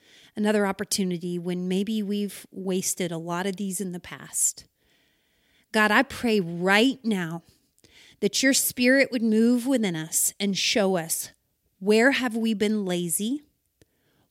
another opportunity when maybe we've wasted a lot of these in the past. God, I pray right now that your spirit would move within us and show us where have we been lazy,